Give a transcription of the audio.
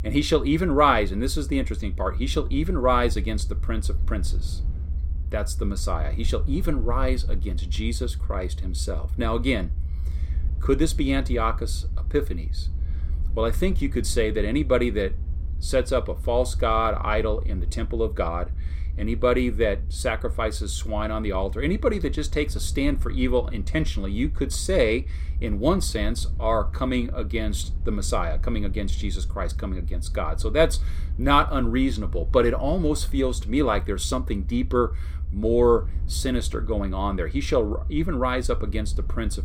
and he shall even rise. And this is the interesting part: he shall even rise against the prince of princes. That's the Messiah. He shall even rise against Jesus Christ himself. Now again, could this be Antiochus Epiphanes? Well, I think you could say that anybody that. Sets up a false god idol in the temple of God, anybody that sacrifices swine on the altar, anybody that just takes a stand for evil intentionally, you could say in one sense are coming against the messiah coming against Jesus Christ coming against God so that's not unreasonable but it almost feels to me like there's something deeper more sinister going on there he shall even rise up against the prince